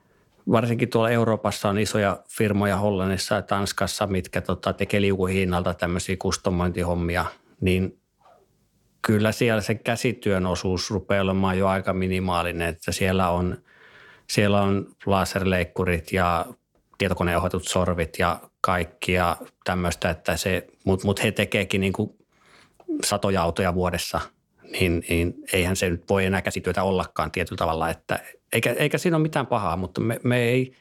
varsinkin tuolla Euroopassa on isoja firmoja Hollannissa ja Tanskassa, mitkä tota, tekee liukuhinnalta tämmöisiä kustomointihommia, niin Kyllä siellä se käsityön osuus rupeaa olemaan jo aika minimaalinen, että siellä on, siellä on laserleikkurit ja tietokoneohjatut sorvit ja kaikkia tämmöistä, mutta mut he tekeekin niin kuin satoja autoja vuodessa – niin, niin, eihän se nyt voi enää käsityötä ollakaan tietyllä tavalla. Että, eikä, eikä siinä ole mitään pahaa, mutta me, me ei,